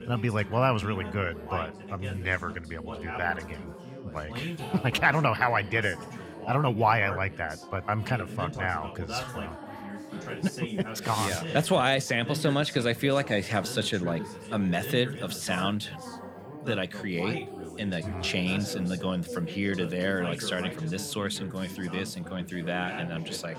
and I'll be like, "Well, that was really good," but I'm never going to be able to do that again. Like, like I don't know how I did it. I don't know why I like that, but I'm kind of fucked now because well, you know, it's gone. Yeah. That's why I sample so much because I feel like I have such a like a method of sound. That I create in the mm-hmm. chains and the going from here to there, like starting from this source and going through this and going through that, and I'm just